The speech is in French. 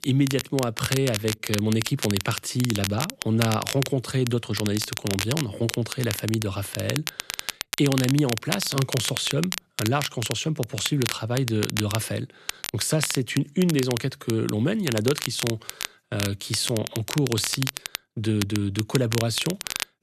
immédiatement après, avec mon équipe, on est parti là-bas. On a rencontré d'autres journalistes colombiens, on a rencontré la famille de Raphaël, et on a mis en place un consortium, un large consortium, pour poursuivre le travail de, de Raphaël. Donc ça, c'est une, une des enquêtes que l'on mène. Il y en a d'autres qui sont euh, qui sont en cours aussi de, de, de collaboration,